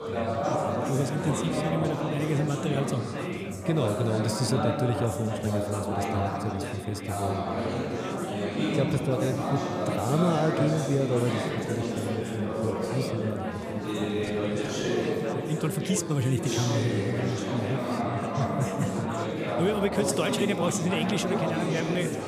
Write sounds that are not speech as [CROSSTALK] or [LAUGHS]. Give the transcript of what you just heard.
da, ja. Okay, also durchaus ja. intensiv, sage ich mal, da kommt einiges an Material zusammen. Genau, genau. Und das ist halt natürlich auch voll anstrengend für uns, weil das die Hauptzeit ist vom Festival. Und ich glaube, dass da auch relativ viel Drama ergeben wird, aber das ist natürlich dann für einen, für einen Zuseher oder Betrachter ganz interessant. Also. Irgendwann vergisst man wahrscheinlich die Kamera sogar, so wie man es. Ich hoffe es, ja. [LAUGHS] Aber wir, wir können es Deutsch reden, brauchst du jetzt nicht Englisch oder keine Ahnung, gleich ohne